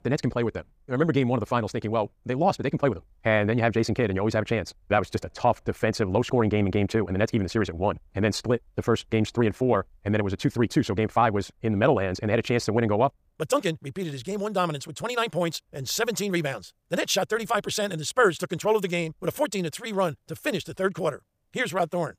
the nets can play with them i remember game one of the finals thinking well they lost but they can play with them and then you have jason kidd and you always have a chance that was just a tough defensive low scoring game in game two and the nets even the series at one and then split the first games three and four and then it was a two three two so game five was in the meadowlands and they had a chance to win and go up. but duncan repeated his game one dominance with twenty nine points. And 17 rebounds. The Nets shot 35%, and the Spurs took control of the game with a 14 3 run to finish the third quarter. Here's Rod Thorne.